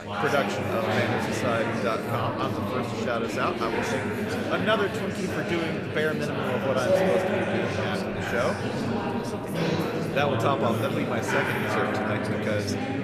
production of bannersociety.com i'm the first to shout us out i will take another twinkie for doing the bare minimum of what i'm supposed to be doing after the show that will top off that'll be my second dessert tonight because